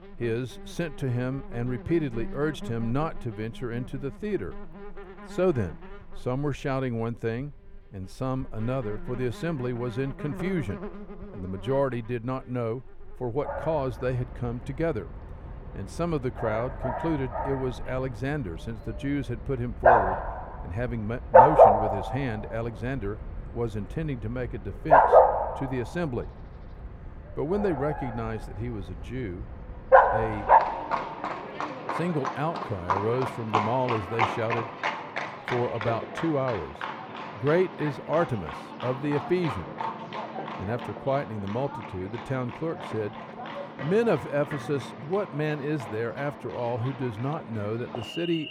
his, sent to him and repeatedly urged him not to venture into the theater. So then, some were shouting one thing, and some another, for the assembly was in confusion, and the majority did not know for what cause they had come together; and some of the crowd concluded it was Alexander, since the Jews had put him forward, and having motioned with his hand, Alexander was intending to make a defence to the assembly. But when they recognized that he was a Jew, a single outcry arose from them all as they shouted, for about two hours. Great is Artemis of the Ephesians. And after quietening the multitude, the town clerk said, Men of Ephesus, what man is there, after all, who does not know that the city